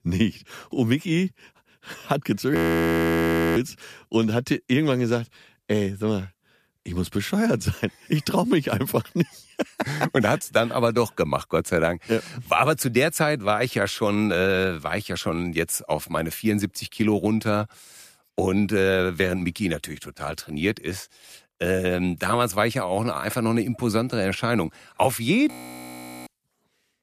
nicht. Oh, Mickey hat gezögert, gespritzt und hatte irgendwann gesagt, ey, sag mal, ich muss bescheuert sein, ich traue mich einfach nicht und hat dann aber doch gemacht, Gott sei Dank. Ja. Aber zu der Zeit war ich ja schon, äh, war ich ja schon jetzt auf meine 74 Kilo runter und äh, während Mickey natürlich total trainiert ist, äh, damals war ich ja auch einfach noch eine imposantere Erscheinung. Auf jeden